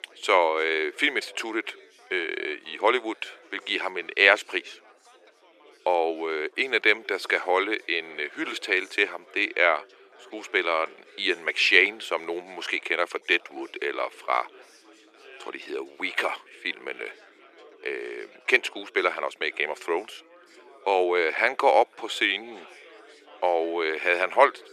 Så øh, Filminstituttet øh, i Hollywood vil give ham en ærespris. Og øh, en af dem, der skal holde en øh, hyldestale til ham, det er skuespilleren Ian McShane, som nogen måske kender fra Deadwood eller fra... Jeg tror, de hedder weaker filmen. Øh, kendt skuespiller, han er også med i Game of Thrones. Og øh, han går op på scenen, og øh, havde han holdt